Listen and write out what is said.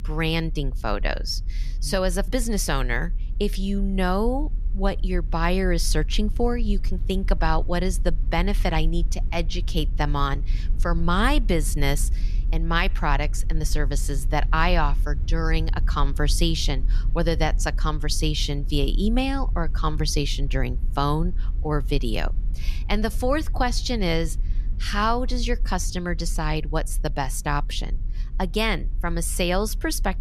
branding photos. Mm-hmm. So, as a business owner, if you know what your buyer is searching for, you can think about what is the benefit I need to educate them on for my business and my products and the services that I offer during a conversation, whether that's a conversation via email or a conversation during phone or video. And the fourth question is How does your customer decide what's the best option? Again, from a sales